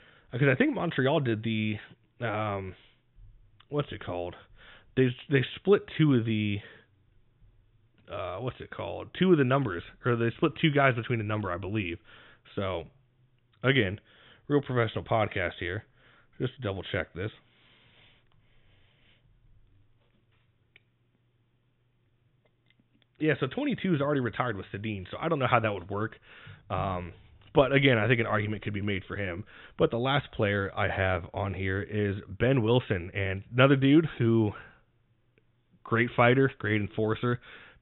I think Montreal did the, um, what's it called they they split two of the uh what's it called two of the numbers or they split two guys between a number i believe so again real professional podcast here just to double check this yeah so 22 is already retired with Sadine, so i don't know how that would work um but again i think an argument could be made for him but the last player i have on here is ben wilson and another dude who great fighter great enforcer